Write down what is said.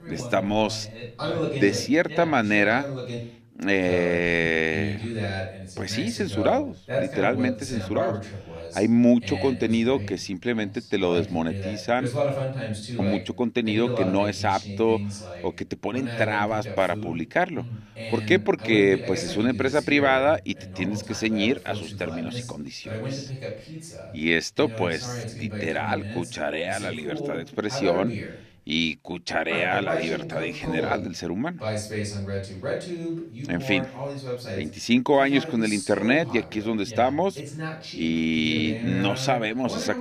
estamos, de cierta manera, eh, pues sí, censurados, literalmente censurados. Hay mucho contenido que simplemente te lo desmonetizan, o mucho contenido que no es apto o que te ponen trabas para publicarlo. ¿Por qué? Porque pues es una empresa privada y te tienes que ceñir a sus términos y condiciones. Y esto pues literal a la libertad de expresión y a la libertad en general del ser humano. En fin, 25 años con el internet y aquí es donde estamos y no sabemos